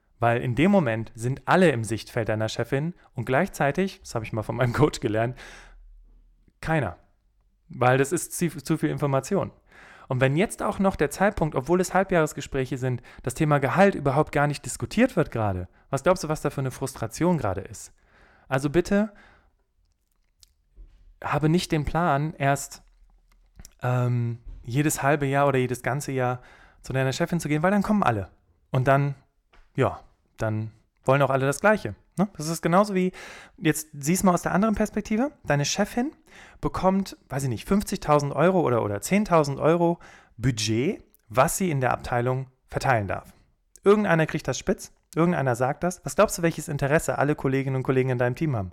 Weil in dem Moment sind alle im Sichtfeld deiner Chefin und gleichzeitig, das habe ich mal von meinem Coach gelernt, keiner. Weil das ist zu viel Information. Und wenn jetzt auch noch der Zeitpunkt, obwohl es Halbjahresgespräche sind, das Thema Gehalt überhaupt gar nicht diskutiert wird, gerade, was glaubst du, was da für eine Frustration gerade ist? Also bitte, habe nicht den Plan, erst ähm, jedes halbe Jahr oder jedes ganze Jahr zu deiner Chefin zu gehen, weil dann kommen alle. Und dann, ja, dann wollen auch alle das Gleiche. Das ist genauso wie, jetzt siehst du mal aus der anderen Perspektive, deine Chefin bekommt, weiß ich nicht, 50.000 Euro oder, oder 10.000 Euro Budget, was sie in der Abteilung verteilen darf. Irgendeiner kriegt das spitz, irgendeiner sagt das. Was glaubst du, welches Interesse alle Kolleginnen und Kollegen in deinem Team haben?